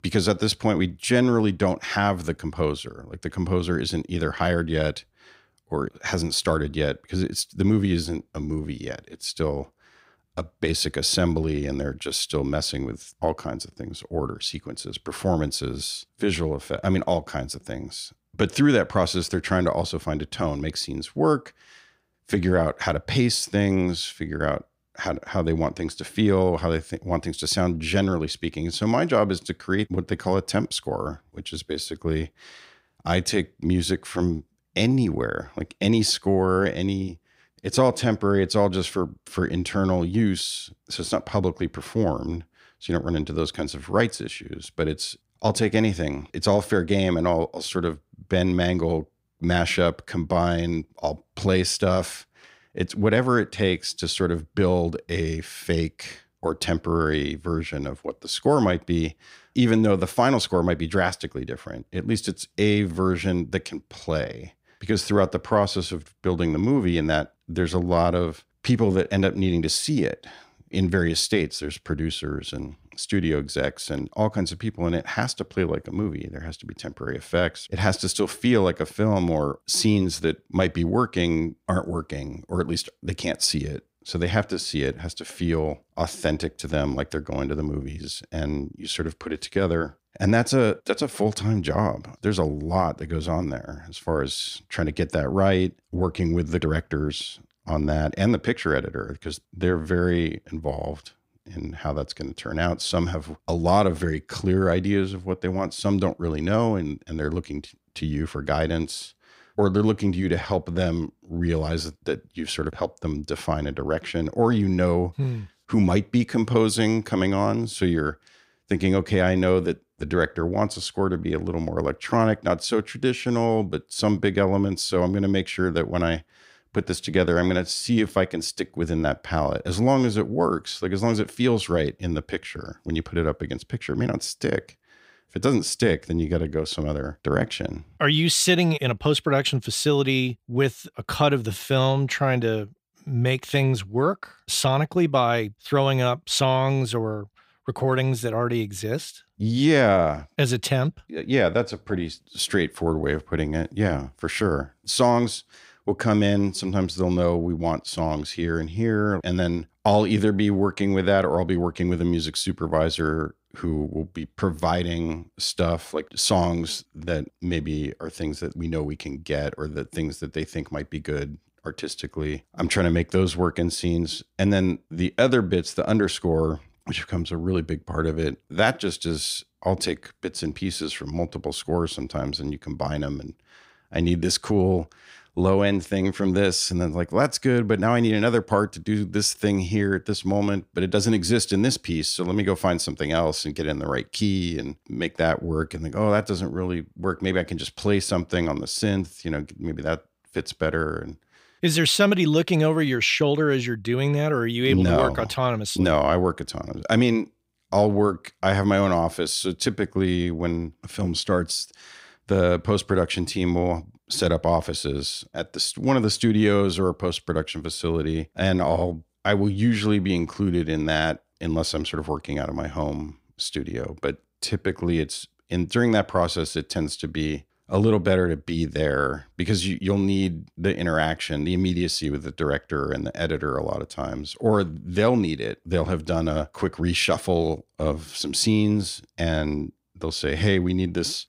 because at this point we generally don't have the composer like the composer isn't either hired yet or hasn't started yet because it's the movie isn't a movie yet it's still a basic assembly and they're just still messing with all kinds of things order sequences performances visual effects i mean all kinds of things but through that process they're trying to also find a tone make scenes work figure out how to pace things figure out how, to, how they want things to feel how they th- want things to sound generally speaking and so my job is to create what they call a temp score which is basically i take music from anywhere like any score any it's all temporary. It's all just for for internal use, so it's not publicly performed. So you don't run into those kinds of rights issues. But it's I'll take anything. It's all fair game, and I'll, I'll sort of bend, mangle, mash up, combine. I'll play stuff. It's whatever it takes to sort of build a fake or temporary version of what the score might be, even though the final score might be drastically different. At least it's a version that can play because throughout the process of building the movie and that there's a lot of people that end up needing to see it in various states there's producers and studio execs and all kinds of people and it has to play like a movie there has to be temporary effects it has to still feel like a film or scenes that might be working aren't working or at least they can't see it so they have to see it, it has to feel authentic to them like they're going to the movies and you sort of put it together and that's a that's a full-time job. There's a lot that goes on there as far as trying to get that right, working with the directors on that and the picture editor because they're very involved in how that's going to turn out. Some have a lot of very clear ideas of what they want, some don't really know and and they're looking t- to you for guidance or they're looking to you to help them realize that, that you've sort of helped them define a direction or you know hmm. who might be composing coming on so you're thinking okay, I know that the director wants a score to be a little more electronic not so traditional but some big elements so i'm going to make sure that when i put this together i'm going to see if i can stick within that palette as long as it works like as long as it feels right in the picture when you put it up against picture it may not stick if it doesn't stick then you got to go some other direction are you sitting in a post-production facility with a cut of the film trying to make things work sonically by throwing up songs or Recordings that already exist? Yeah. As a temp? Yeah, that's a pretty straightforward way of putting it. Yeah, for sure. Songs will come in. Sometimes they'll know we want songs here and here. And then I'll either be working with that or I'll be working with a music supervisor who will be providing stuff like songs that maybe are things that we know we can get or the things that they think might be good artistically. I'm trying to make those work in scenes. And then the other bits, the underscore. Which becomes a really big part of it that just is i'll take bits and pieces from multiple scores sometimes and you combine them and i need this cool low end thing from this and then like well, that's good but now i need another part to do this thing here at this moment but it doesn't exist in this piece so let me go find something else and get in the right key and make that work and then oh that doesn't really work maybe i can just play something on the synth you know maybe that fits better and is there somebody looking over your shoulder as you're doing that or are you able no. to work autonomously? No, I work autonomously. I mean, I'll work, I have my own office. So typically when a film starts, the post-production team will set up offices at the st- one of the studios or a post-production facility and I'll, I will usually be included in that unless I'm sort of working out of my home studio, but typically it's in during that process it tends to be a little better to be there because you, you'll need the interaction the immediacy with the director and the editor a lot of times or they'll need it they'll have done a quick reshuffle of some scenes and they'll say hey we need this